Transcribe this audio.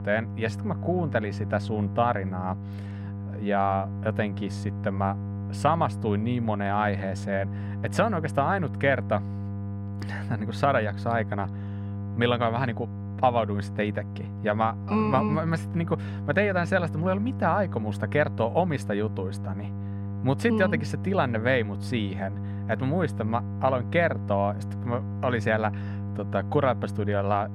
ja sitten kun mä kuuntelin sitä sun tarinaa ja jotenkin sitten mä samastuin niin moneen aiheeseen, että se on oikeastaan ainut kerta niin kuin sadan aikana, milloin vähän niin kuin avauduin sitten teitäkin. Mä, mm-hmm. mä, mä, mä, niin mä tein jotain sellaista, että mulla ei ole mitään aikomusta kertoa omista jutuistani, mutta sitten mm-hmm. jotenkin se tilanne vei mut siihen, että mä muistan, että mä aloin kertoa, sitten kun mä olin siellä tota, kurappastudiolla